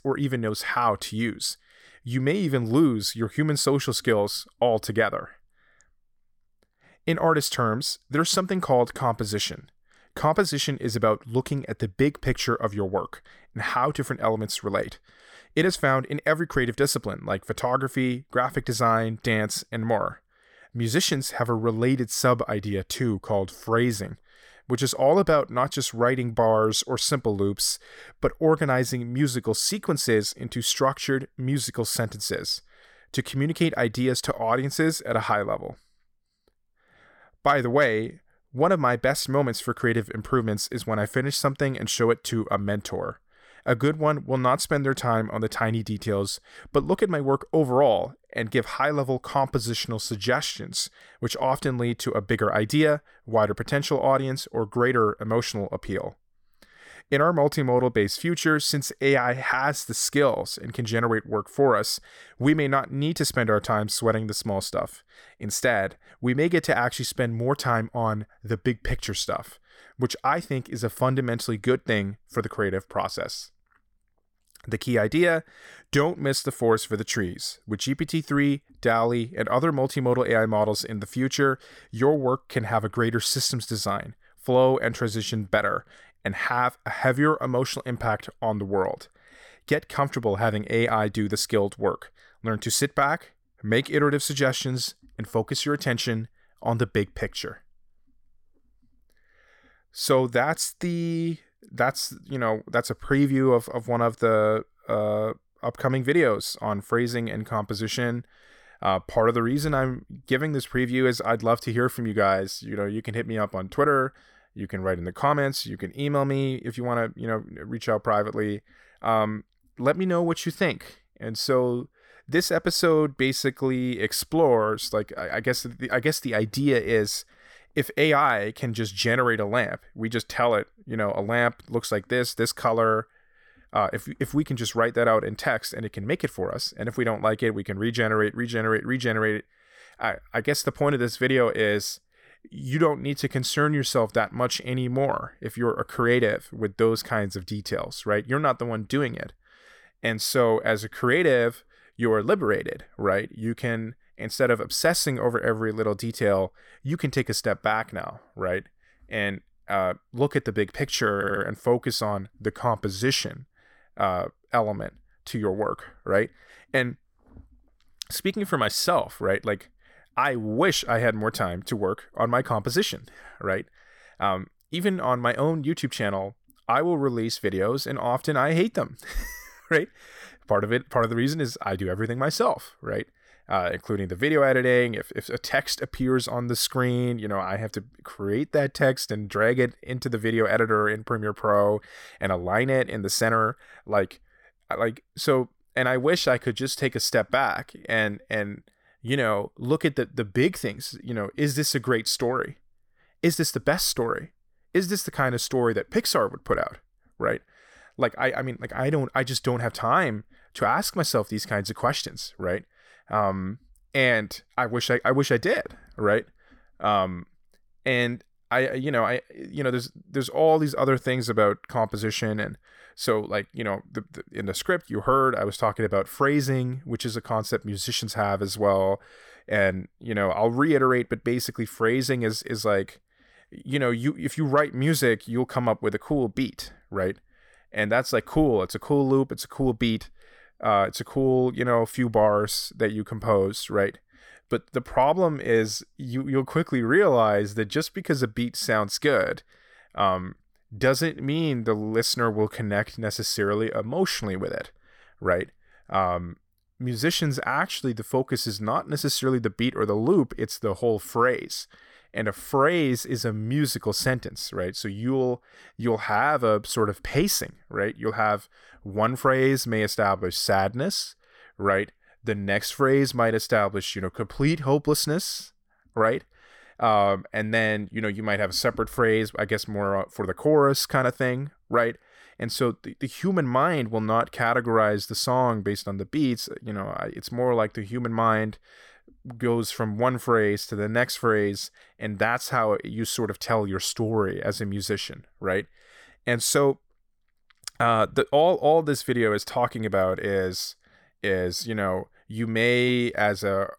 or even knows how to use. You may even lose your human social skills altogether. In artist terms, there's something called composition. Composition is about looking at the big picture of your work and how different elements relate. It is found in every creative discipline like photography, graphic design, dance, and more. Musicians have a related sub idea too called phrasing, which is all about not just writing bars or simple loops, but organizing musical sequences into structured musical sentences to communicate ideas to audiences at a high level. By the way, one of my best moments for creative improvements is when I finish something and show it to a mentor. A good one will not spend their time on the tiny details, but look at my work overall and give high level compositional suggestions, which often lead to a bigger idea, wider potential audience, or greater emotional appeal. In our multimodal based future, since AI has the skills and can generate work for us, we may not need to spend our time sweating the small stuff. Instead, we may get to actually spend more time on the big picture stuff, which I think is a fundamentally good thing for the creative process. The key idea don't miss the forest for the trees. With GPT 3, DALI, and other multimodal AI models in the future, your work can have a greater systems design, flow and transition better, and have a heavier emotional impact on the world. Get comfortable having AI do the skilled work. Learn to sit back, make iterative suggestions, and focus your attention on the big picture. So that's the. That's you know that's a preview of, of one of the uh, upcoming videos on phrasing and composition. Uh, part of the reason I'm giving this preview is I'd love to hear from you guys. you know you can hit me up on Twitter, you can write in the comments, you can email me if you want to you know reach out privately. Um, let me know what you think. And so this episode basically explores like I, I guess the, I guess the idea is, if AI can just generate a lamp, we just tell it, you know, a lamp looks like this, this color. Uh, if if we can just write that out in text and it can make it for us. And if we don't like it, we can regenerate, regenerate, regenerate it. I guess the point of this video is you don't need to concern yourself that much anymore if you're a creative with those kinds of details, right? You're not the one doing it. And so as a creative, you're liberated, right? You can. Instead of obsessing over every little detail, you can take a step back now, right? And uh, look at the big picture and focus on the composition uh, element to your work, right? And speaking for myself, right? Like, I wish I had more time to work on my composition, right? Um, even on my own YouTube channel, I will release videos and often I hate them. Right. Part of it, part of the reason is I do everything myself, right? Uh, including the video editing. If, if a text appears on the screen, you know, I have to create that text and drag it into the video editor in Premiere Pro and align it in the center. Like, like, so, and I wish I could just take a step back and, and, you know, look at the, the big things. You know, is this a great story? Is this the best story? Is this the kind of story that Pixar would put out, right? like I, I mean like i don't i just don't have time to ask myself these kinds of questions right um and i wish i i wish i did right um and i you know i you know there's there's all these other things about composition and so like you know the, the, in the script you heard i was talking about phrasing which is a concept musicians have as well and you know i'll reiterate but basically phrasing is is like you know you if you write music you'll come up with a cool beat right and that's like cool. It's a cool loop. It's a cool beat. Uh, it's a cool, you know, few bars that you compose, right? But the problem is you, you'll quickly realize that just because a beat sounds good um, doesn't mean the listener will connect necessarily emotionally with it, right? Um, musicians actually, the focus is not necessarily the beat or the loop, it's the whole phrase and a phrase is a musical sentence right so you'll you'll have a sort of pacing right you'll have one phrase may establish sadness right the next phrase might establish you know complete hopelessness right um and then you know you might have a separate phrase i guess more for the chorus kind of thing right and so the, the human mind will not categorize the song based on the beats you know it's more like the human mind goes from one phrase to the next phrase and that's how you sort of tell your story as a musician, right? And so uh the all all this video is talking about is is, you know, you may as a